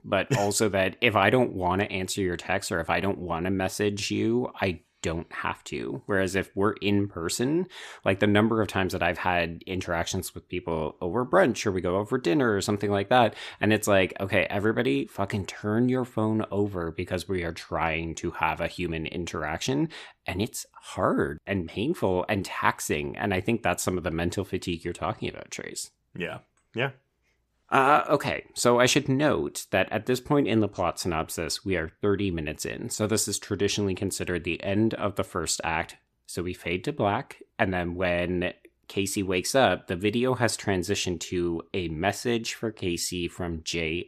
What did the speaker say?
but also that if i don't want to answer your text or if i don't want to message you i don't have to. Whereas if we're in person, like the number of times that I've had interactions with people over brunch or we go over dinner or something like that, and it's like, okay, everybody fucking turn your phone over because we are trying to have a human interaction. And it's hard and painful and taxing. And I think that's some of the mental fatigue you're talking about, Trace. Yeah. Yeah. Uh okay, so I should note that at this point in the plot synopsis, we are 30 minutes in. So this is traditionally considered the end of the first act. So we fade to black, and then when Casey wakes up, the video has transitioned to a message for Casey from